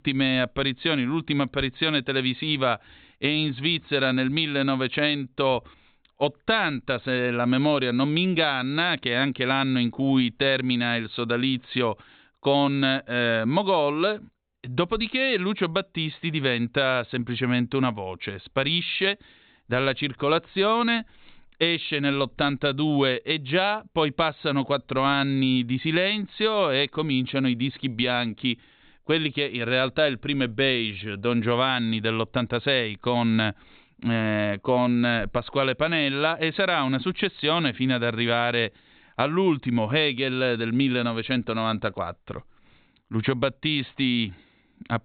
apparizioni, l'ultima apparizione televisiva è in Svizzera nel 1980, se la memoria non mi inganna, che è anche l'anno in cui termina il sodalizio con eh, Mogol. Dopodiché Lucio Battisti diventa semplicemente una voce, sparisce dalla circolazione. Esce nell'82 e già poi passano quattro anni di silenzio e cominciano i dischi bianchi, quelli che in realtà è il primo è beige Don Giovanni dell'86 con, eh, con Pasquale Panella e sarà una successione fino ad arrivare all'ultimo Hegel del 1994. Lucio Battisti